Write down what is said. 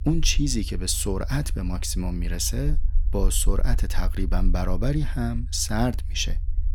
اون چیزی که به سرعت به ماکسیموم میرسه با سرعت تقریبا برابری هم سرد میشه